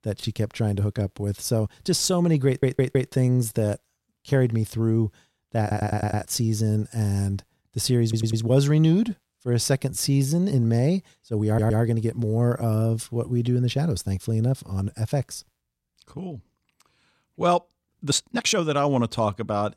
that she kept trying to hook up with. So, just so many great things that carried me through that season. And the series was renewed for a second season in May. So, we are going to get more of what we do in the shadows, thankfully enough, on FX. Cool. Well, the next show that I want to talk about